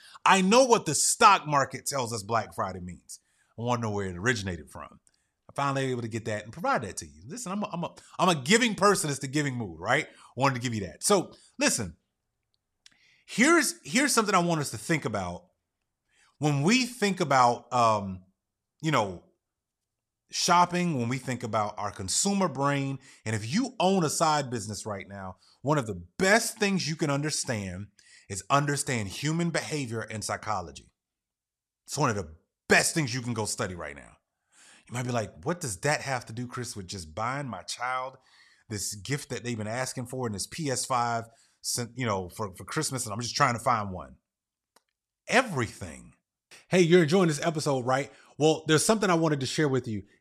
I know what the stock market tells us Black Friday means. I want to know where it originated from. I finally able to get that and provide that to you. Listen, I'm a I'm a, I'm a giving person. It's the giving mood, right? I wanted to give you that. So listen, here's here's something I want us to think about when we think about um, you know shopping when we think about our consumer brain and if you own a side business right now one of the best things you can understand is understand human behavior and psychology it's one of the best things you can go study right now you might be like what does that have to do chris with just buying my child this gift that they've been asking for in this ps5 you know for, for christmas and i'm just trying to find one everything hey you're enjoying this episode right well, there's something I wanted to share with you.